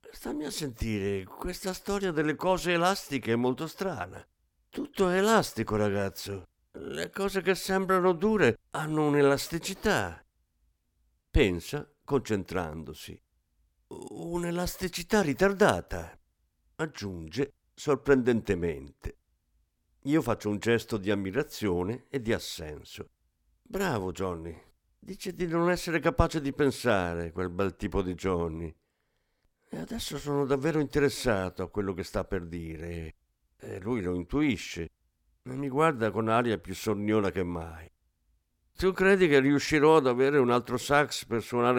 Stammi a sentire, questa storia delle cose elastiche è molto strana». Tutto è elastico, ragazzo. Le cose che sembrano dure hanno un'elasticità. Pensa, concentrandosi. Un'elasticità ritardata. Aggiunge sorprendentemente. Io faccio un gesto di ammirazione e di assenso. Bravo, Johnny. Dice di non essere capace di pensare, quel bel tipo di Johnny. E adesso sono davvero interessato a quello che sta per dire. E eh, lui lo intuisce. Mi guarda con aria più sognola che mai. Tu credi che riuscirò ad avere un altro sax per